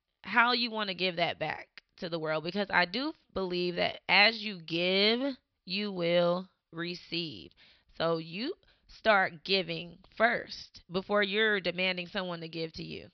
how you want to give that back to the world because I do believe that as you give, you will receive. So you start giving first before you're demanding someone to give to you,